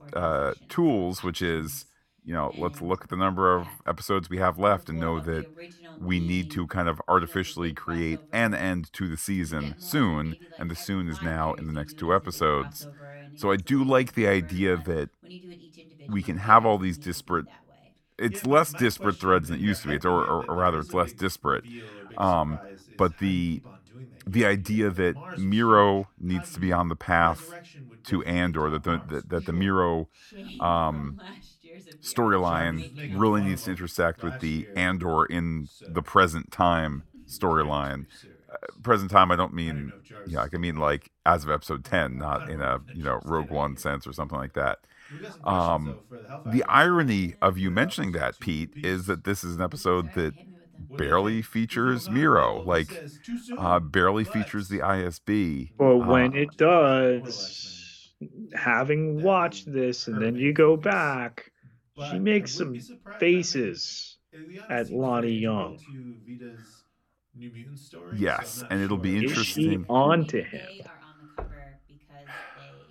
uh, tools, which is you know let's look at the number of episodes we have left and know that we need to kind of artificially create an end to the season soon, and the soon is now in the next two episodes. So I do like the idea that we can have all these disparate it's less disparate threads than it used to be it's or, or, or rather it's less disparate um but the the idea that miro needs to be on the path to andor that the, the that the miro um storyline really needs to intersect with the andor in the present time storyline uh, present time i don't mean yeah you know, i can mean like as of episode 10 not in a you know rogue one sense or something like that um the irony of you mentioning that pete is that this is an episode that barely features miro like uh barely features the isb but well, when uh, it does having watched this and then you go back she makes some faces at lonnie young yes and it'll be is interesting on to him